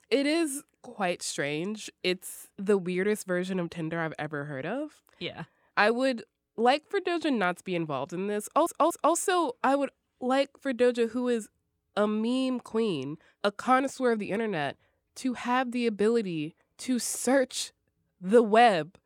It is quite strange. It's the weirdest version of Tinder I've ever heard of. Yeah. I would like for Doja not to be involved in this. Also, I would like for Doja, who is a meme queen, a connoisseur of the internet, to have the ability to search the web